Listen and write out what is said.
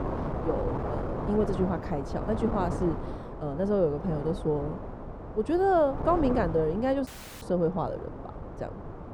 有呃因为这句话开窍，那句话是呃那时候有个朋友就说，我觉得高敏感的人应该就社会化的人吧，这样。